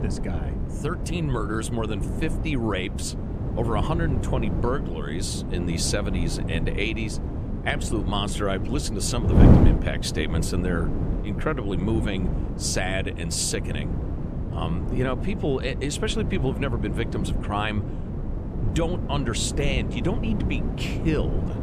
this guy. 13 murders, more than 50 rapes, over 120 burglaries in the 70s and 80s. Absolute monster. I've listened to some of the victim impact statements and they're incredibly moving, sad and sickening. Um, you know, people, especially people who've never been victims of crime don't understand. You don't need to be killed